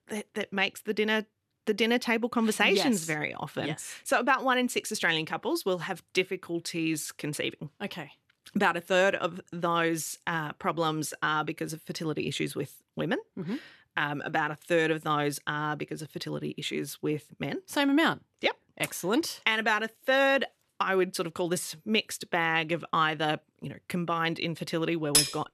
that, that makes the dinner the dinner table conversations yes. very often. Yes. So about one in six Australian couples will have difficulties conceiving. Okay. About a third of those uh, problems are because of fertility issues with women. Mm-hmm. Um, about a third of those are because of fertility issues with men. Same amount. Yep. Excellent. And about a third i would sort of call this mixed bag of either you know combined infertility where we've got